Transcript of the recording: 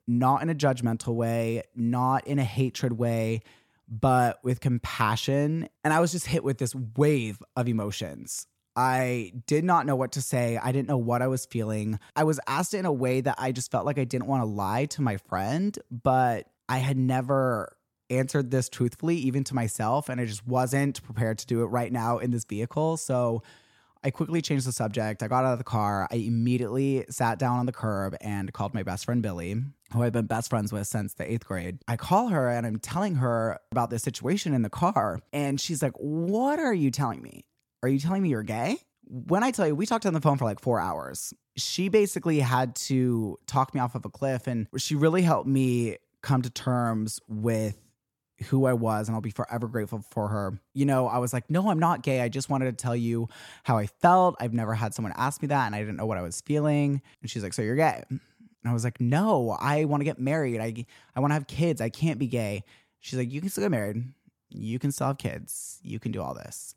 not in a judgmental way, not in a hatred way, but with compassion. And I was just hit with this wave of emotions. I did not know what to say. I didn't know what I was feeling. I was asked it in a way that I just felt like I didn't want to lie to my friend, but I had never answered this truthfully, even to myself. And I just wasn't prepared to do it right now in this vehicle. So I quickly changed the subject. I got out of the car. I immediately sat down on the curb and called my best friend, Billy, who I've been best friends with since the eighth grade. I call her and I'm telling her about this situation in the car. And she's like, What are you telling me? Are you telling me you're gay? When I tell you we talked on the phone for like 4 hours. She basically had to talk me off of a cliff and she really helped me come to terms with who I was and I'll be forever grateful for her. You know, I was like, "No, I'm not gay. I just wanted to tell you how I felt. I've never had someone ask me that and I didn't know what I was feeling." And she's like, "So you're gay?" And I was like, "No, I want to get married. I I want to have kids. I can't be gay." She's like, "You can still get married." you can still have kids you can do all this